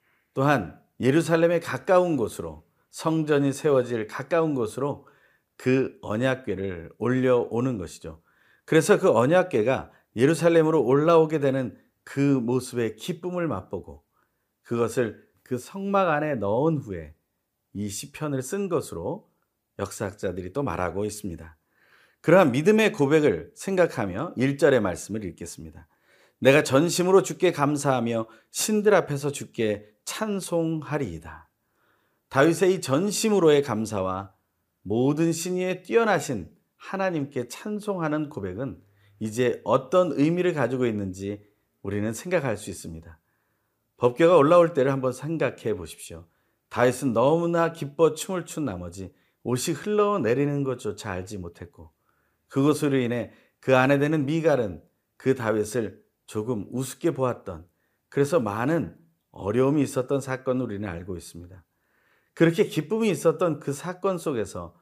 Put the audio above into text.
또한 예루살렘에 가까운 곳으로 성전이 세워질 가까운 곳으로 그 언약궤를 올려오는 것이죠. 그래서 그언약궤가 예루살렘으로 올라오게 되는 그 모습의 기쁨을 맛보고 그것을 그 성막 안에 넣은 후에 이 시편을 쓴 것으로 역사학자들이 또 말하고 있습니다. 그러한 믿음의 고백을 생각하며 1절의 말씀을 읽겠습니다. 내가 전심으로 주께 감사하며 신들 앞에서 주께 찬송하리이다. 다윗의 이 전심으로의 감사와 모든 신의 뛰어나신 하나님께 찬송하는 고백은 이제 어떤 의미를 가지고 있는지 우리는 생각할 수 있습니다. 법궤가 올라올 때를 한번 생각해 보십시오. 다윗은 너무나 기뻐 춤을 춘 나머지 옷이 흘러내리는 것조차 알지 못했고 그것으로 인해 그 아내 되는 미갈은그 다윗을 조금 우습게 보았던 그래서 많은 어려움이 있었던 사건 우리는 알고 있습니다. 그렇게 기쁨이 있었던 그 사건 속에서